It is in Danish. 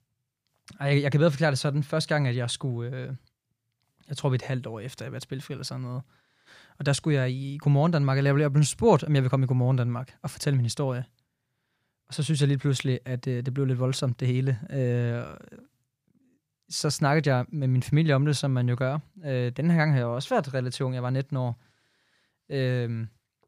jeg, jeg kan bedre forklare det sådan, første gang, at jeg skulle, jeg tror vi et halvt år efter, at jeg har været sådan noget, og der skulle jeg i Godmorgen Danmark, og jeg blev spurgt, om jeg ville komme i Godmorgen Danmark og fortælle min historie. Og så synes jeg lidt pludselig, at øh, det blev lidt voldsomt, det hele. Øh, så snakkede jeg med min familie om det, som man jo gør. Øh, den her gang har jeg også været i relation, jeg var 19 år.